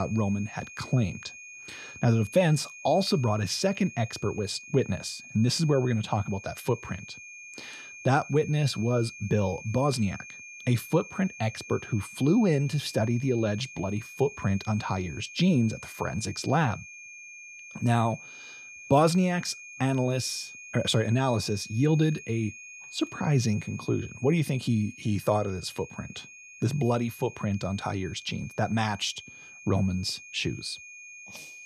Roman had claimed. Now, the defense also brought a second expert witness, and this is where we're going to talk about that footprint. That witness was Bill Bosniak, a footprint expert who flew in to study the alleged bloody footprint on Tyre's jeans at the forensics lab. Now, Bosniak's analysts, or sorry, analysis yielded a surprising conclusion. What do you think he he thought of this footprint, this bloody footprint on Tahir's jeans that matched Roman's shoes?